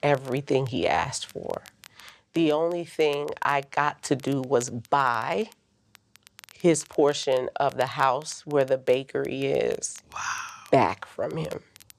everything he asked for. The only thing I got to do was buy his portion of the house where the bakery is wow. back from him.